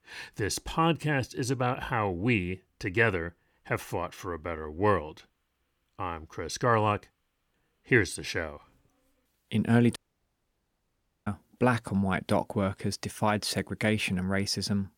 This podcast is about how we, together, have fought for a better world. I'm Chris Garlock. Here's the show. In early black and white dock workers defied segregation and racism,